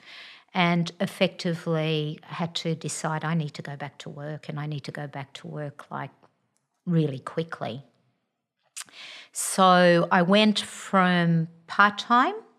and effectively had to decide I need to go back to work and I need to go back to work like really quickly. So, I went from part time